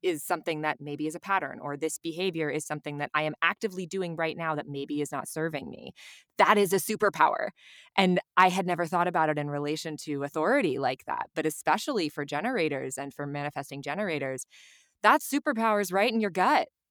is something that maybe is a pattern or this behavior is something that i am actively doing right now that maybe is not serving me that is a superpower and i had never thought about it in relation to authority like that but especially for generators and for manifesting generators that superpower is right in your gut